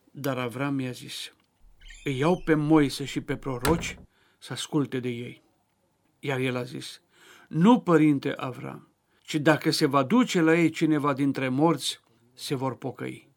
Dar, Avram, i-a zis: Îi iau pe moise și pe proroci să asculte de ei. Iar el a zis: nu părinte Avram, ci dacă se va duce la ei cineva dintre morți, se vor pocăi.